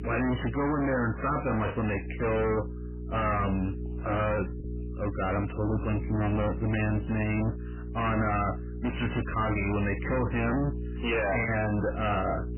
why didn't you go in there and stop them like when they kill um uh oh god i'm totally blinking on the the man's name on uh mr takagi when they kill him yeah and uh